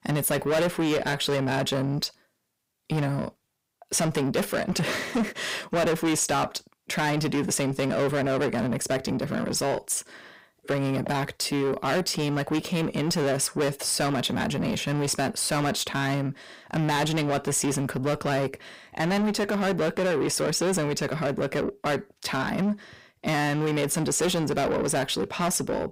and it's like what if we actually imagined you know Something different. what if we stopped trying to do the same thing over and over again and expecting different results? Bringing it back to our team, like we came into this with so much imagination. We spent so much time imagining what the season could look like. And then we took a hard look at our resources and we took a hard look at our time and we made some decisions about what was actually possible